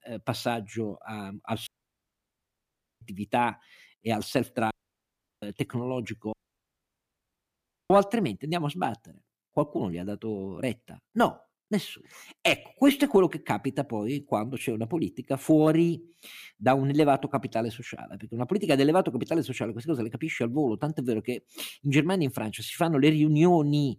eh, passaggio a, al solo connettività e al self drive tecnologico altrimenti andiamo a sbattere, qualcuno gli ha dato retta? No! Nessuno. Ecco, questo è quello che capita poi quando c'è una politica fuori da un elevato capitale sociale, perché una politica di elevato capitale sociale queste cose le capisce al volo, tanto è vero che in Germania e in Francia si fanno le riunioni